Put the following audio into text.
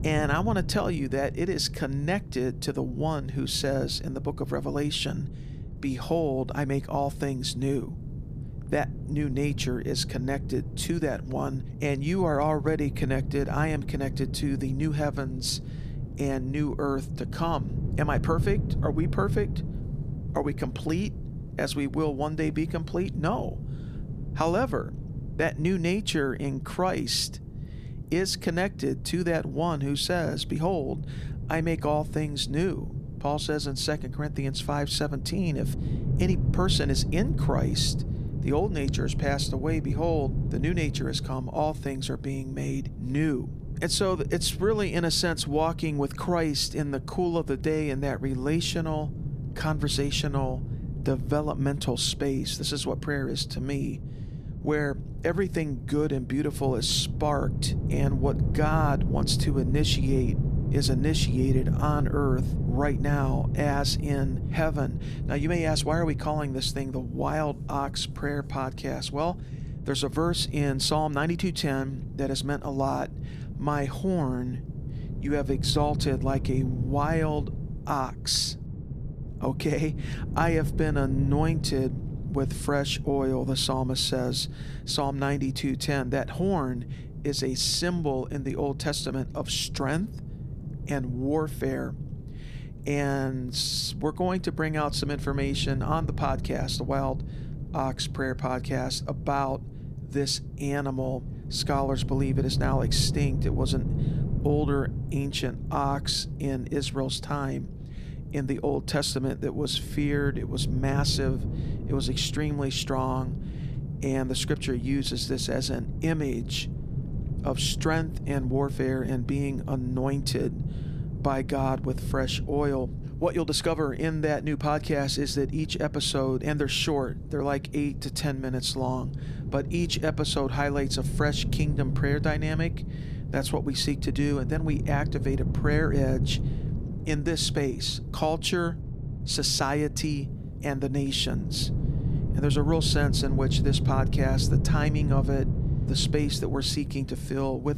And I want to tell you that it is connected to the one who says in the book of Revelation Behold, I make all things new that new nature is connected to that one and you are already connected i am connected to the new heavens and new earth to come am i perfect are we perfect are we complete as we will one day be complete no however that new nature in christ is connected to that one who says behold i make all things new paul says in 2 corinthians 5:17 if any person is in christ the old nature has passed away. Behold, the new nature has come. All things are being made new. And so it's really, in a sense, walking with Christ in the cool of the day in that relational, conversational, developmental space. This is what prayer is to me, where everything good and beautiful is sparked, and what God wants to initiate is initiated on earth right now as in heaven. Now you may ask why are we calling this thing the wild ox prayer podcast? Well, there's a verse in Psalm 92:10 that has meant a lot. My horn you have exalted like a wild ox. Okay? I have been anointed with fresh oil the psalmist says, Psalm 92:10. That horn is a symbol in the Old Testament of strength. And warfare. And we're going to bring out some information on the podcast, the Wild Ox Prayer Podcast, about this animal. Scholars believe it is now extinct. It was an older ancient ox in Israel's time in the Old Testament that was feared. It was massive, it was extremely strong. And the scripture uses this as an image. Of strength and warfare and being anointed by God with fresh oil. What you'll discover in that new podcast is that each episode, and they're short, they're like eight to 10 minutes long, but each episode highlights a fresh kingdom prayer dynamic. That's what we seek to do. And then we activate a prayer edge in this space, culture, society, and the nations. And there's a real sense in which this podcast, the timing of it, the space that we're seeking to fill